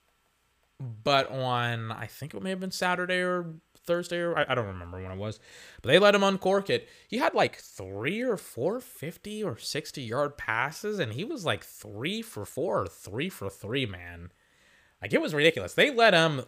but on, I think it may have been Saturday or Thursday, or I, I don't remember when it was. But they let him uncork it. He had like three or four 50 or 60 yard passes, and he was like three for four or three for three, man. Like it was ridiculous. They let him